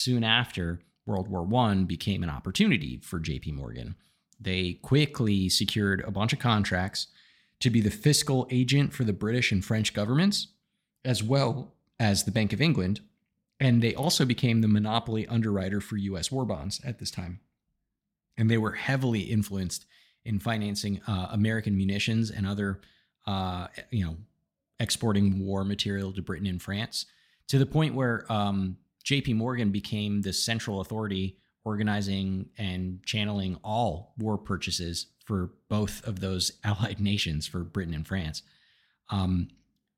soon after World War One became an opportunity for J.P. Morgan, they quickly secured a bunch of contracts to be the fiscal agent for the British and French governments, as well as the Bank of England, and they also became the monopoly underwriter for U.S. war bonds at this time, and they were heavily influenced. In financing uh, American munitions and other, uh, you know, exporting war material to Britain and France, to the point where um, JP Morgan became the central authority organizing and channeling all war purchases for both of those allied nations for Britain and France. Um,